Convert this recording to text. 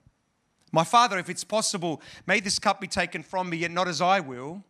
My Father, if it's possible, may this cup be taken from me, yet not as I will,